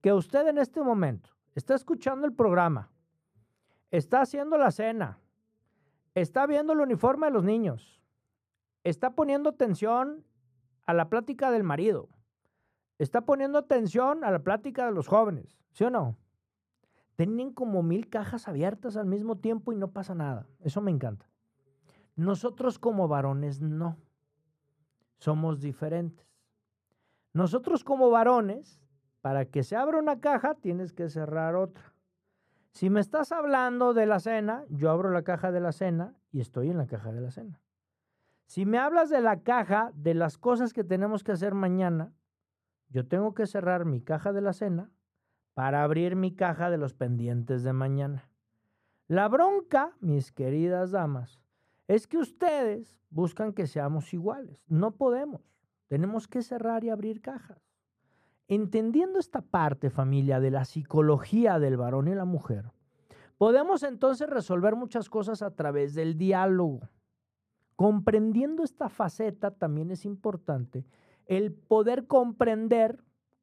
que usted en este momento está escuchando el programa, está haciendo la cena, está viendo el uniforme de los niños. Está poniendo atención a la plática del marido. Está poniendo atención a la plática de los jóvenes. ¿Sí o no? Tienen como mil cajas abiertas al mismo tiempo y no pasa nada. Eso me encanta. Nosotros, como varones, no. Somos diferentes. Nosotros, como varones, para que se abra una caja, tienes que cerrar otra. Si me estás hablando de la cena, yo abro la caja de la cena y estoy en la caja de la cena. Si me hablas de la caja de las cosas que tenemos que hacer mañana, yo tengo que cerrar mi caja de la cena para abrir mi caja de los pendientes de mañana. La bronca, mis queridas damas, es que ustedes buscan que seamos iguales. No podemos. Tenemos que cerrar y abrir cajas. Entendiendo esta parte, familia, de la psicología del varón y la mujer, podemos entonces resolver muchas cosas a través del diálogo. Comprendiendo esta faceta también es importante el poder comprender